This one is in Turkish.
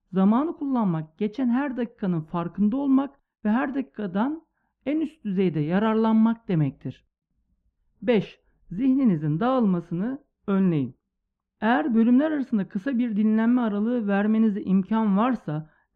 Zamanı kullanmak, geçen her dakikanın farkında olmak ve her dakikadan en üst düzeyde yararlanmak demektir. 5. Zihninizin dağılmasını önleyin. Eğer bölümler arasında kısa bir dinlenme aralığı vermenize imkan varsa,